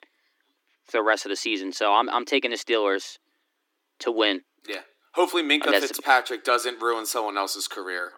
for the rest of the season. So am I'm, I'm taking the Steelers. To win, yeah. Hopefully, Minka Fitzpatrick the... doesn't ruin someone else's career